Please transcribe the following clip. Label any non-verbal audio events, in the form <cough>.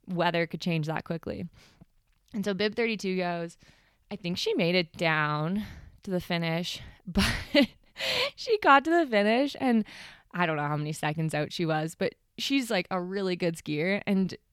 weather could change that quickly. And so bib thirty two goes. I think she made it down to the finish, but. <laughs> she got to the finish and i don't know how many seconds out she was but she's like a really good skier and